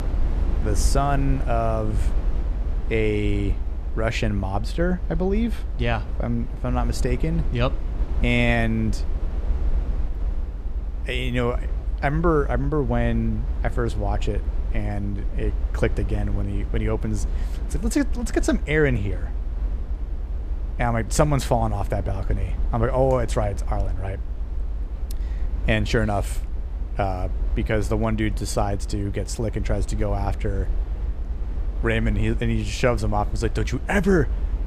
the son of a Russian mobster, I believe. Yeah, if I'm, if I'm not mistaken. Yep. And you know, I, I remember I remember when I first watched it, and it clicked again when he when he opens. It's like let's get, let's get some air in here. And I'm like, someone's falling off that balcony. I'm like, oh, it's right, it's Arlen, right? And sure enough, uh, because the one dude decides to get slick and tries to go after Raymond, he and he just shoves him off. And he's like, "Don't you ever